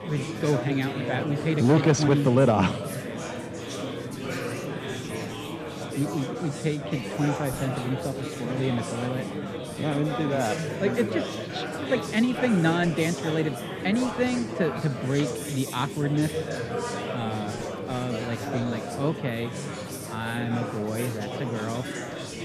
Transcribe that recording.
we'd go hang out in the back we'd pay to Lucas kid 20- with the lid off we, we, we'd pay kid 25 cents to give himself a swirly in the toilet i mean to do that we like do it that. just like anything non-dance related anything to to break the awkwardness uh of like being like okay i'm a boy that's a girl